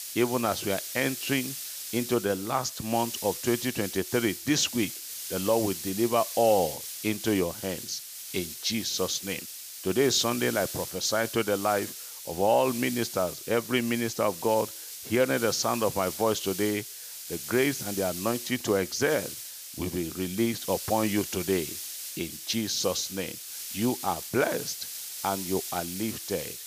even as we are entering into the last month of 2023 this week the lord will deliver all into your hands in jesus name today is sunday i prophesy to the life of all ministers every minister of god hearing the sound of my voice today the grace and the anointing to excel will be released upon you today in jesus name you are blessed and you are lifted